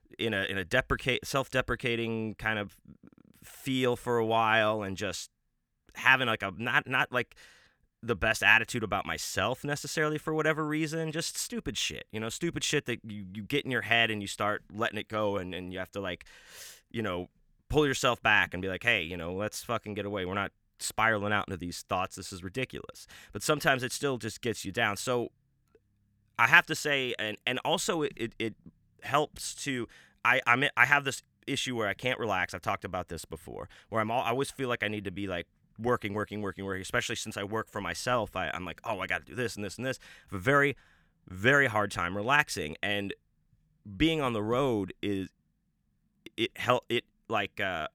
in a in a deprecate, self deprecating kind of feel for a while, and just having like a not not like the best attitude about myself necessarily for whatever reason just stupid shit you know stupid shit that you, you get in your head and you start letting it go and, and you have to like you know pull yourself back and be like hey you know let's fucking get away we're not spiraling out into these thoughts this is ridiculous but sometimes it still just gets you down so i have to say and and also it it, it helps to i i mean i have this issue where i can't relax i've talked about this before where i'm all, I always feel like i need to be like Working, working, working, working. Especially since I work for myself, I, I'm like, oh, I got to do this and this and this. I have a very, very hard time relaxing and being on the road is it help it like